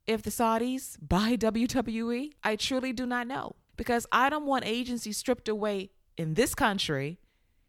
if the Saudis buy WWE? I truly do not know. Because I don't want agency stripped away in this country